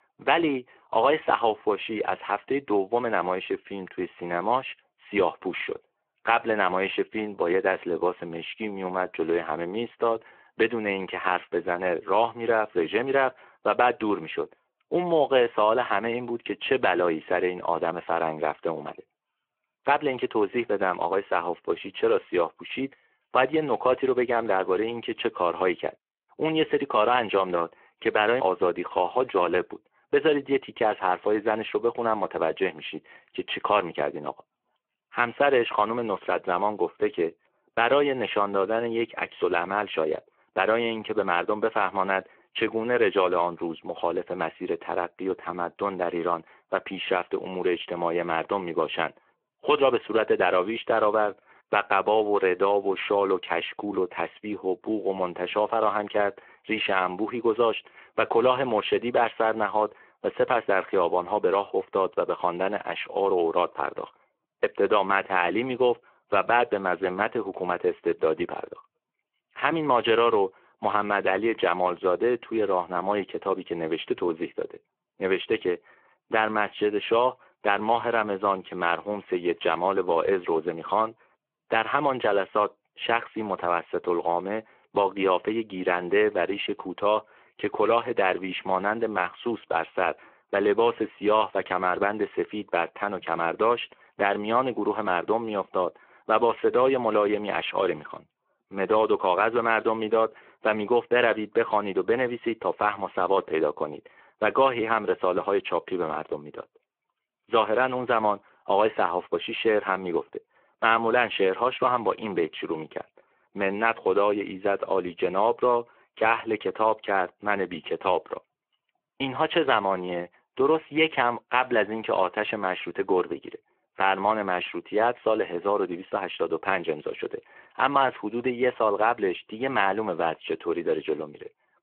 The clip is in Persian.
ولی آقای صحاف باشی از هفته دوم نمایش فیلم توی سینماش سیاه پوش شد. قبل نمایش فیلم باید از لباس مشکی میومد جلوی همه می استاد بدون اینکه حرف بزنه راه میرفت رژه میرفت و بعد دور میشد. اون موقع سوال همه این بود که چه بلایی سر این آدم فرنگ رفته اومده. قبل اینکه توضیح بدم آقای صحاف باشی چرا سیاه پوشید باید یه نکاتی رو بگم درباره اینکه چه کارهایی کرد. اون یه سری کارا انجام داد که برای آزادی ها جالب بود بذارید یه تیکه از حرفای زنش رو بخونم متوجه میشید که چی کار میکرد این آقا همسرش خانم نصرت زمان گفته که برای نشان دادن یک عکس عمل شاید برای اینکه به مردم بفهماند چگونه رجال آن روز مخالف مسیر ترقی و تمدن در ایران و پیشرفت امور اجتماعی مردم میباشند خود را به صورت دراویش درآورد و قبا و ردا و شال و کشکول و تسبیح و بوغ و منتشا فراهم کرد ریش انبوهی گذاشت و کلاه مرشدی بر سر نهاد و سپس در خیابانها به راه افتاد و به خواندن اشعار و اوراد پرداخت ابتدا مت علی میگفت و بعد به مذمت حکومت استبدادی پرداخت همین ماجرا رو محمد جمالزاده توی راهنمای کتابی که نوشته توضیح داده نوشته که در مسجد شاه در ماه رمضان که مرحوم سید جمال واعظ روزه میخواند در همان جلسات شخصی متوسط القامه با قیافه گیرنده و ریش کوتاه که کلاه درویش مانند مخصوص بر سر و لباس سیاه و کمربند سفید بر تن و کمر داشت در میان گروه مردم میافتاد و با صدای ملایمی اشعار می خان. مداد و کاغذ به مردم میداد و میگفت بروید بخوانید و بنویسید تا فهم و سواد پیدا کنید و گاهی هم رساله های چاپی به مردم میداد. ظاهرا اون زمان آقای صحاف باشی شعر هم می معمولا شعرهاش رو هم با این بیت شروع میکرد کرد. منت خدای ایزد عالی جناب را که اهل کتاب کرد من بی کتاب را. اینها چه زمانیه؟ درست یکم قبل از اینکه آتش مشروطه گر بگیره. فرمان مشروطیت سال 1285 امضا شده. اما از حدود یه سال قبلش دیگه معلوم وضع چطوری داره جلو میره.